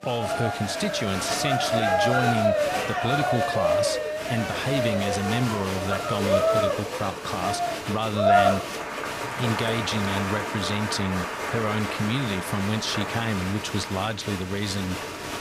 of her constituents, essentially joining the political class and behaving as a member of that dominant political class, rather than engaging and representing her own community from whence she came and which was largely the reason